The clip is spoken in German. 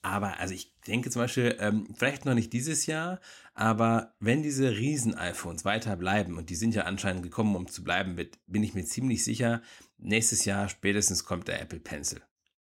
Aber also ich denke zum Beispiel, vielleicht noch nicht dieses Jahr, aber wenn diese riesen iPhones weiter bleiben, und die sind ja anscheinend gekommen, um zu bleiben, bin ich mir ziemlich sicher, nächstes Jahr, spätestens kommt der Apple Pencil